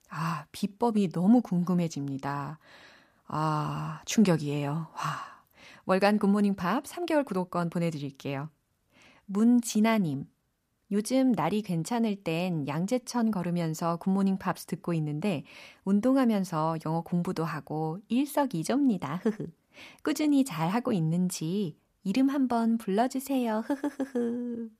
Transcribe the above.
아 비법이 너무 궁금해집니다. 아 충격이에요. 와 월간 굿모닝 팝3 개월 구독권 보내드릴게요. 문진아님 요즘 날이 괜찮을 땐 양재천 걸으면서 굿모닝 팝 듣고 있는데 운동하면서 영어 공부도 하고 일석이조입니다. 흐흐 꾸준히 잘 하고 있는지 이름 한번 불러주세요.